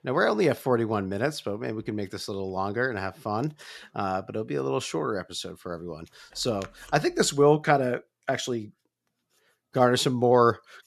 now we're only at forty one minutes, but maybe we can make this a little longer and have fun. Uh, but it'll be a little shorter episode for everyone. So I think this will kind of actually garner some more